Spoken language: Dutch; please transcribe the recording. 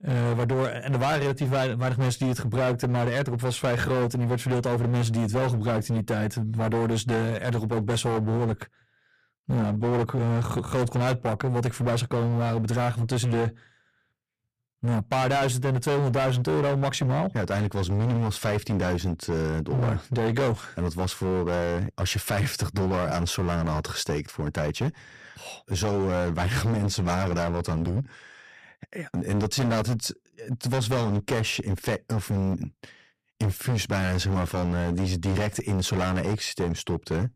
waardoor, en er waren relatief weinig mensen die het gebruikten, maar de airdrop was vrij groot en die werd verdeeld over de mensen die het wel gebruikten in die tijd. Waardoor dus de airdrop ook best wel behoorlijk, ja, behoorlijk uh, g- groot kon uitpakken. Wat ik voorbij zag komen waren bedragen van tussen de... Nou, een paar duizend en de 200.000 euro maximaal. Ja, uiteindelijk was het minimum als 15.000 uh, dollar. No, there you go. En dat was voor uh, als je 50 dollar aan Solana had gesteekt voor een tijdje. Oh. Zo uh, weinig mensen waren daar wat aan doen. En, en dat is inderdaad het. Het was wel een cash in ve- of een. Infuus bijna zeg maar van. Uh, die ze direct in het Solana-ecosysteem stopte.